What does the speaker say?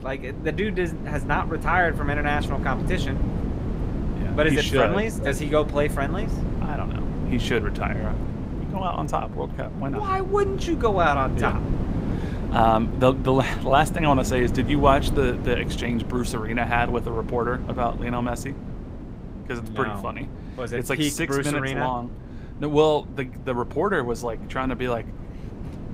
Like the dude is, has not retired from international competition. Yeah. But is it should, friendlies? Does he go play friendlies? I don't know. He should retire. We go out on top, World Cup. Why not? Why wouldn't you go out on top? Yeah. Um, the, the last thing I want to say is did you watch the the exchange Bruce Arena had with a reporter about Lionel Messi? Because it's no. pretty funny. Was it it's like six Bruce minutes Arena? long. No, well, the, the reporter was like trying to be like,